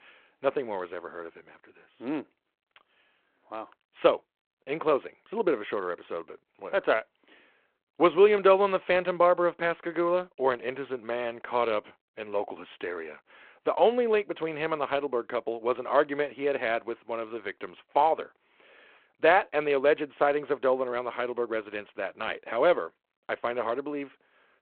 nothing more was ever heard of him after this. Mm. Wow. So, in closing, it's a little bit of a shorter episode, but whatever. That's all right. Was William Dolan the phantom barber of Pascagoula or an innocent man caught up in local hysteria? The only link between him and the Heidelberg couple was an argument he had had with one of the victims' father. That and the alleged sightings of Dolan around the Heidelberg residence that night. However, I find it hard to believe